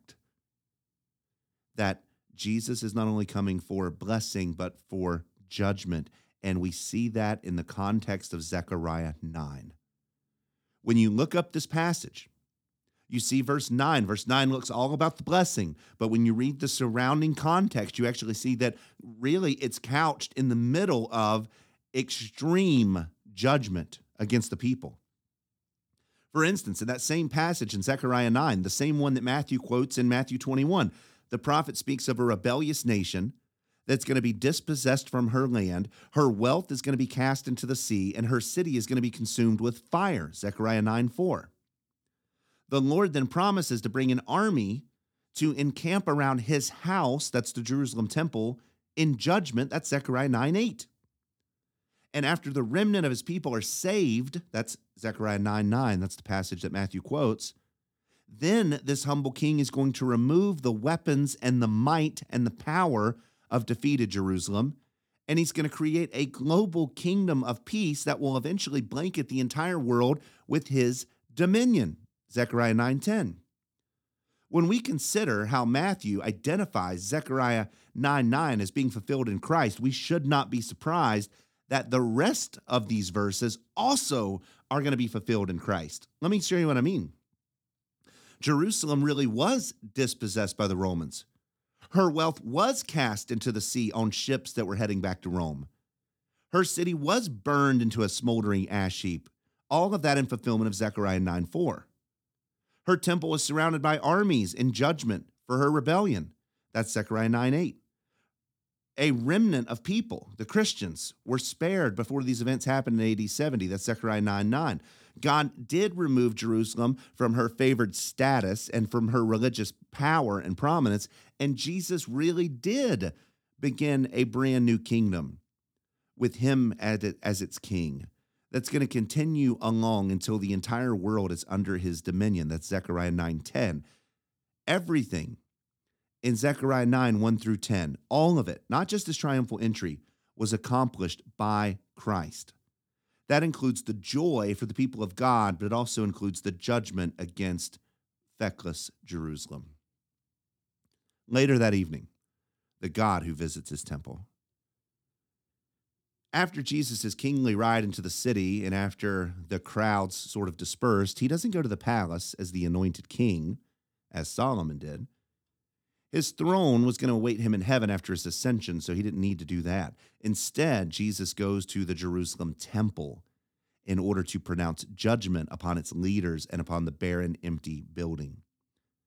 that Jesus is not only coming for blessing, but for judgment. And we see that in the context of Zechariah 9. When you look up this passage, you see verse 9. Verse 9 looks all about the blessing, but when you read the surrounding context, you actually see that really it's couched in the middle of extreme judgment against the people. For instance, in that same passage in Zechariah 9, the same one that Matthew quotes in Matthew 21, the prophet speaks of a rebellious nation that's going to be dispossessed from her land. Her wealth is going to be cast into the sea, and her city is going to be consumed with fire. Zechariah 9 4 the lord then promises to bring an army to encamp around his house that's the jerusalem temple in judgment that's zechariah 9:8 and after the remnant of his people are saved that's zechariah 9:9 9, 9, that's the passage that matthew quotes then this humble king is going to remove the weapons and the might and the power of defeated jerusalem and he's going to create a global kingdom of peace that will eventually blanket the entire world with his dominion Zechariah 9:10 When we consider how Matthew identifies Zechariah 9:9 9, 9 as being fulfilled in Christ, we should not be surprised that the rest of these verses also are going to be fulfilled in Christ. Let me show you what I mean. Jerusalem really was dispossessed by the Romans. Her wealth was cast into the sea on ships that were heading back to Rome. Her city was burned into a smoldering ash heap. All of that in fulfillment of Zechariah 9:4. Her temple was surrounded by armies in judgment for her rebellion. That's Zechariah 9.8. A remnant of people, the Christians, were spared before these events happened in AD 70. That's Zechariah 9.9. God did remove Jerusalem from her favored status and from her religious power and prominence. And Jesus really did begin a brand new kingdom with him as its king. That's going to continue along until the entire world is under his dominion. That's Zechariah 9 10. Everything in Zechariah 9 1 through 10, all of it, not just his triumphal entry, was accomplished by Christ. That includes the joy for the people of God, but it also includes the judgment against feckless Jerusalem. Later that evening, the God who visits his temple. After Jesus' kingly ride into the city, and after the crowds sort of dispersed, he doesn't go to the palace as the anointed king, as Solomon did. His throne was going to await him in heaven after his ascension, so he didn't need to do that. Instead, Jesus goes to the Jerusalem temple in order to pronounce judgment upon its leaders and upon the barren, empty building.